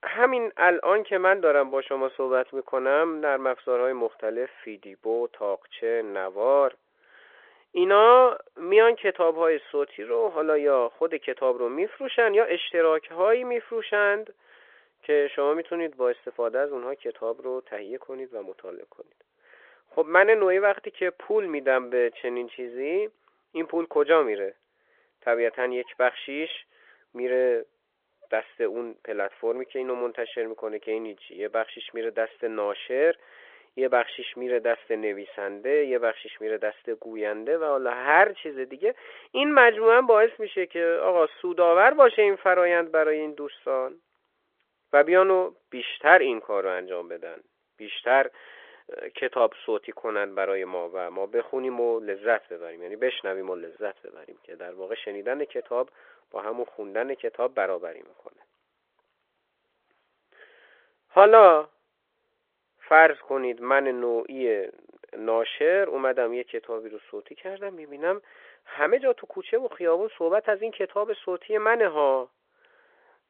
همین الان که من دارم با شما صحبت میکنم در افزارهای مختلف فیدیبو، تاقچه، نوار اینا میان کتاب های صوتی رو حالا یا خود کتاب رو میفروشند یا اشتراک هایی میفروشند که شما میتونید با استفاده از اونها کتاب رو تهیه کنید و مطالعه کنید خب من نوعی وقتی که پول میدم به چنین چیزی این پول کجا میره؟ طبیعتا یک بخشیش میره دست اون پلتفرمی که اینو منتشر میکنه که این هیچی یه بخشیش میره دست ناشر یه بخشیش میره دست نویسنده یه بخشیش میره دست گوینده و حالا هر چیز دیگه این مجموعه باعث میشه که آقا سوداور باشه این فرایند برای این دوستان و بیانو بیشتر این کارو انجام بدن بیشتر کتاب صوتی کنند برای ما و ما بخونیم و لذت ببریم یعنی بشنویم و لذت ببریم که در واقع شنیدن کتاب با همون خوندن کتاب برابری میکنه حالا فرض کنید من نوعی ناشر اومدم یه کتابی رو صوتی کردم میبینم همه جا تو کوچه و خیابون صحبت از این کتاب صوتی منه ها